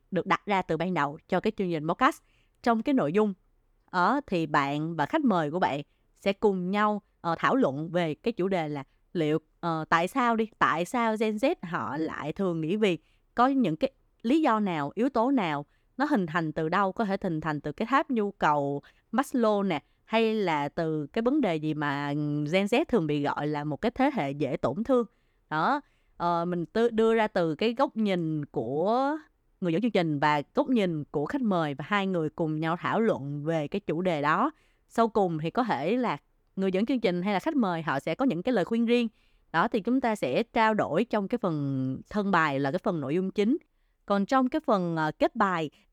được đặt ra từ ban đầu cho cái chương trình podcast Trong cái nội dung uh, thì bạn và khách mời của bạn sẽ cùng nhau uh, thảo luận về cái chủ đề là liệu uh, tại sao đi tại sao Gen Z họ lại thường nghĩ vì có những cái lý do nào yếu tố nào nó hình thành từ đâu có thể hình thành từ cái tháp nhu cầu Maslow nè hay là từ cái vấn đề gì mà Gen Z thường bị gọi là một cái thế hệ dễ tổn thương đó uh, mình tư đưa ra từ cái góc nhìn của người dẫn chương trình và góc nhìn của khách mời và hai người cùng nhau thảo luận về cái chủ đề đó sau cùng thì có thể là người dẫn chương trình hay là khách mời họ sẽ có những cái lời khuyên riêng đó thì chúng ta sẽ trao đổi trong cái phần thân bài là cái phần nội dung chính còn trong cái phần kết bài